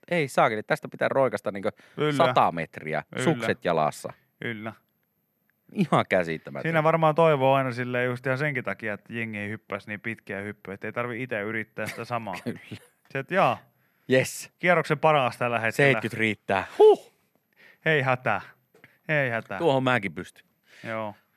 ei saa, Eli tästä pitää roikasta niin sata metriä sukset jalassa. Kyllä. Ihan käsittämätöntä. Siinä varmaan toivoa aina sille just ihan senkin takia, että jengi ei hyppäisi niin pitkiä hyppyä, että ei tarvi itse yrittää sitä samaa. Kyllä. Se, että jaa. Yes. Kierroksen parasta lähetellä. 70 lähti. riittää. Huh. Hei hätää. Ei hätää. Tuohon mäkin pystyn. Joo.